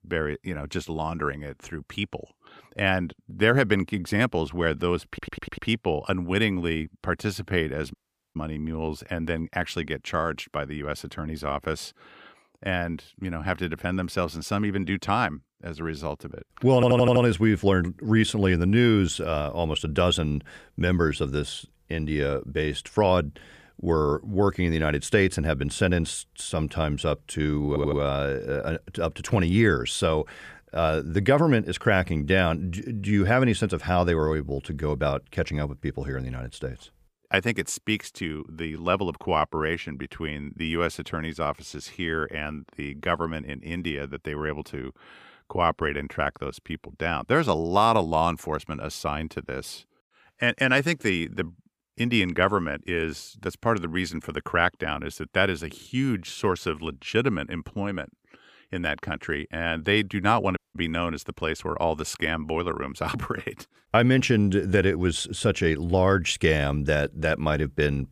very, um, you know, just laundering it through people. And there have been examples where those people unwittingly participate as money mules and then actually get charged by the U.S. Attorney's Office, and you know have to defend themselves, and some even do time. As a result of it, well, and as we've learned recently in the news, uh, almost a dozen members of this India-based fraud were working in the United States and have been sentenced, sometimes up to uh, uh, up to twenty years. So, uh, the government is cracking down. Do, do you have any sense of how they were able to go about catching up with people here in the United States? I think it speaks to the level of cooperation between the U.S. Attorney's offices here and the government in India that they were able to cooperate and track those people down there's a lot of law enforcement assigned to this and, and i think the, the indian government is that's part of the reason for the crackdown is that that is a huge source of legitimate employment in that country and they do not want to be known as the place where all the scam boiler rooms operate. I mentioned that it was such a large scam that that might have been